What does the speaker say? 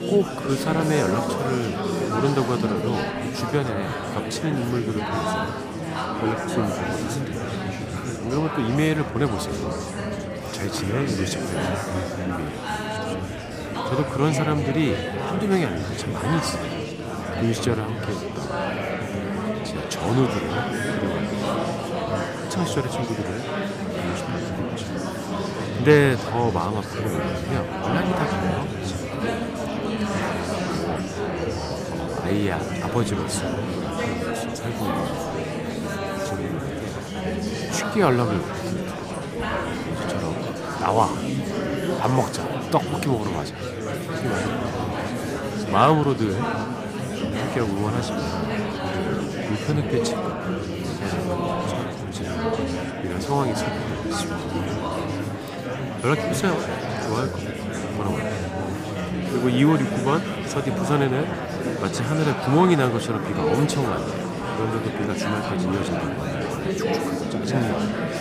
꼭그 사람의 연락처를 모른다고 하더라도 그 주변에 겹치는 인물들을 통해서 연락할 수 있는 방법이 있을 텐데요. 안 그러면 또 이메일을 보내 보세요. 음, 잘 지내 로 시작되는 이메일을 보내 보십시오. 저도 그런 사람들이 한두 명이 아닙니다. 참 많이 있어요. 또군 시절을 함께했던 제 전우들을 그리워할 때도 있고요. 학창시절의 친구들을 보고 싶어 할 때도 있죠. 근데 더 마음 아픈 건 뭐냐면요. 연락이 다 돼요. 이 친구들이. 근데 다들 결혼하고, 어, 아이의 아, 아버지로서 또 남편으로서 살고 있는 그 친구들에게 쉽게 연락을 못 하겠더라고요. 예전처럼 나와! 밥 먹자! 떡볶이 먹으러 가자! 이렇게 말을 못 해요. 예. 그래서 마음으로 늘 함께하고 응원하지만 그래도 불편했 끼칠까봐 옛날만큼 체하게못 지내고 이런 상황이 슬플 때도 있습니다 연락해보세요 좋아할 겁니다 그리고 2월 69번 서디 부산에는 마치 하늘에 구멍이 난 것처럼 비가 엄청 왔네요 그런데도 비가 주말까지 이어진다고 하니 마음이 축축하고 짜증나요